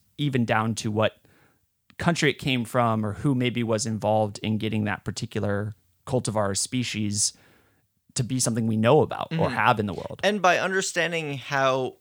even down to what country it came from or who maybe was involved in getting that particular cultivar species to be something we know about mm-hmm. or have in the world. And by understanding how